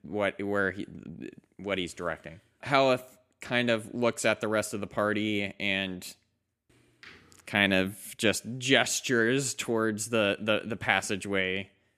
what where he, what he's directing. Haleth kind of looks at the rest of the party and kind of just gestures towards the, the, the passageway.